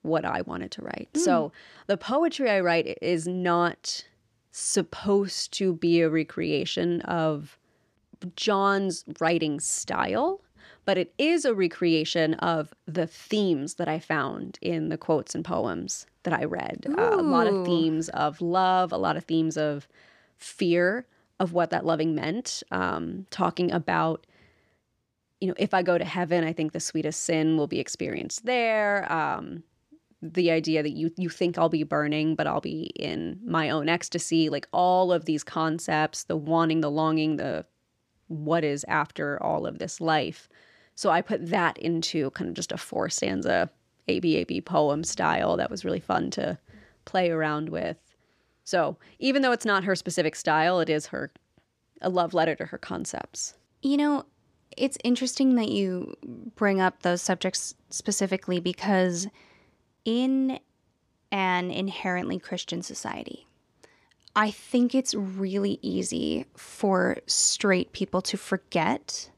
what I wanted to write. Mm. So, the poetry I write is not supposed to be a recreation of John's writing style, but it is a recreation of the themes that I found in the quotes and poems that I read. Uh, a lot of themes of love, a lot of themes of fear of what that loving meant, um, talking about. You know, if I go to heaven, I think the sweetest sin will be experienced there. Um, the idea that you you think I'll be burning, but I'll be in my own ecstasy, like all of these concepts, the wanting, the longing, the what is after all of this life. So I put that into kind of just a four stanza ABAB poem style that was really fun to play around with. So even though it's not her specific style, it is her a love letter to her concepts. You know it's interesting that you bring up those subjects specifically because, in an inherently Christian society, I think it's really easy for straight people to forget